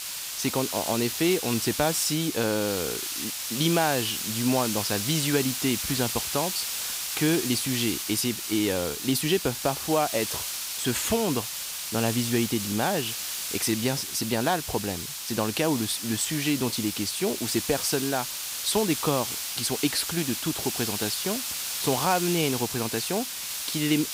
c'est qu'en en effet, on ne sait pas si euh, l'image, du moins dans sa visualité, est plus importante que les sujets. Et, c'est, et euh, les sujets peuvent parfois être, se fondre. Dans la visualité de l'image, et que c'est bien, c'est bien là le problème. C'est dans le cas où le, le sujet dont il est question, où ces personnes-là sont des corps qui sont exclus de toute représentation, sont ramenés à une représentation